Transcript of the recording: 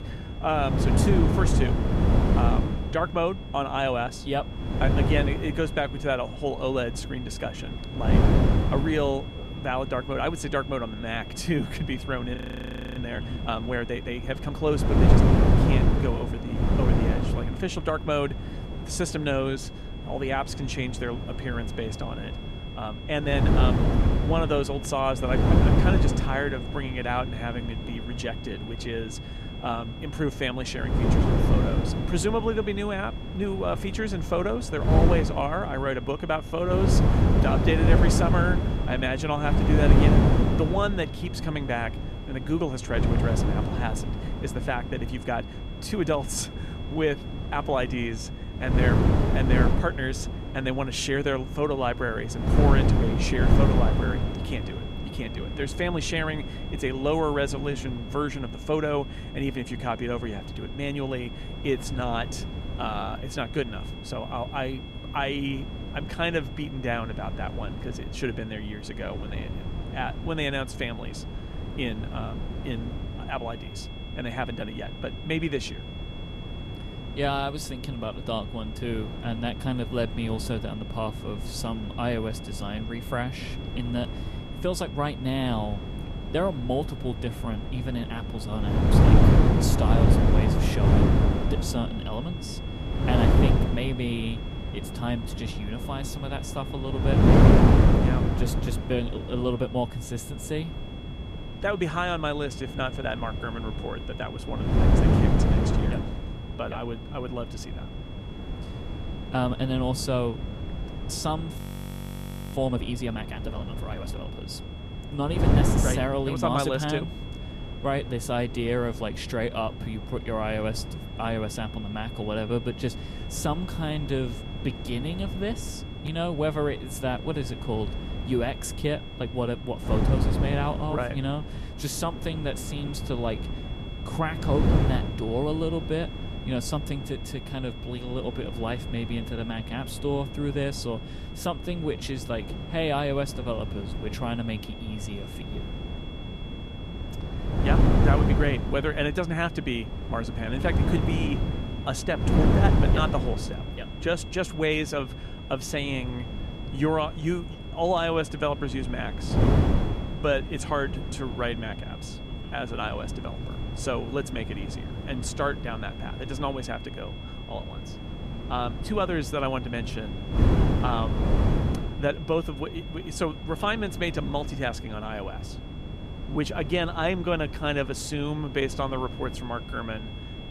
Um, so two first two. Um, dark mode on iOS. Yep. I, again, it goes back to that whole OLED screen discussion. Like. A real valid dark mode. I would say dark mode on the Mac too could be thrown in there, mm-hmm. um, where they, they have come close, but they just can't go over the over the edge. Like an official dark mode that the system knows, all the apps can change their appearance based on it. Um, and then um, one of those old saws that I, I'm, I'm kind of just tired of bringing it out and having it be rejected, which is um, improve family sharing features on photos. Presumably there'll be new app, new uh, features in photos. There always are. I wrote a book about photos I to update it every mm-hmm. summer. I imagine I'll have to do that again. But the one that keeps coming back, and that Google has tried to address, and Apple hasn't, is the fact that if you've got two adults with Apple IDs and their and their partners, and they want to share their photo libraries and pour into a shared photo library, you can't do it. You can't do it. There's family sharing. It's a lower resolution version of the photo. And even if you copy it over, you have to do it manually. It's not. Uh, it's not good enough. So I'll, I. I. I'm kind of beaten down about that one because it should have been there years ago when they, at, when they announced families, in um, in Apple IDs, and they haven't done it yet. But maybe this year. Yeah, I was thinking about the dark one too, and that kind of led me also down the path of some iOS design refresh. In that, it feels like right now there are multiple different, even in Apple's own apps, like styles and ways of showing certain elements, and I think maybe. It's time to just unify some of that stuff a little bit, maybe. Yeah. Just just bring a little bit more consistency. That would be high on my list if not for that Mark Gurman report that that was one of the things they kicked to next year. Yep. But yep. I would I would love to see that. Um, and then also some form of easier Mac app development for iOS developers. Not even necessarily right. Was on my list too. Right? This idea of like straight up you put your iOS iOS app on the Mac or whatever, but just some kind of beginning of this, you know, whether it is that what is it called UX kit like what it, what photos is made out of, right. you know? Just something that seems to like crack open that door a little bit, you know, something to to kind of bleed a little bit of life maybe into the Mac App Store through this or something which is like hey iOS developers, we're trying to make it easier for you. Yeah, that would be great. Whether and it doesn't have to be marzipan. In fact, it could be a step toward that, but yep. not the whole step. Yeah. Just, just ways of, of saying you're, all, you all iOS developers use Macs, but it's hard to write Mac apps mm-hmm. as an iOS developer. So let's make it easier and mm-hmm. start down that path. It doesn't always have to go all at once. Um, two others that I wanted to mention um, that both of what, so refinements made to multitasking on iOS, which again, I'm going to kind of assume based on the reports from Mark Gurman